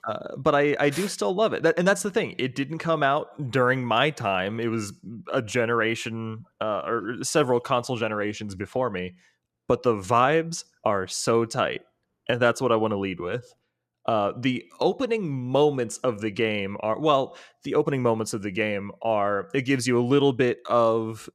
but i i do still love it that, and that's the thing it didn't come out during my time it was a generation uh, or several console generations before me but the vibes are so tight and that's what i want to lead with uh the opening moments of the game are well the opening moments of the game are it gives you a little bit of